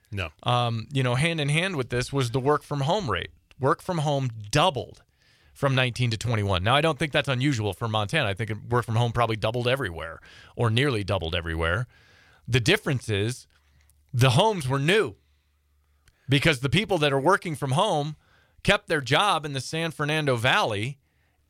No. Um, you know, hand in hand with this was the work from home rate. Work from home doubled from 19 to 21. Now I don't think that's unusual for Montana. I think work from home probably doubled everywhere or nearly doubled everywhere. The difference is the homes were new. Because the people that are working from home kept their job in the San Fernando Valley